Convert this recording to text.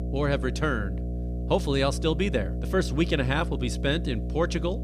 or have returned. Hopefully I'll still be there. The first week and a half will be spent in Portugal.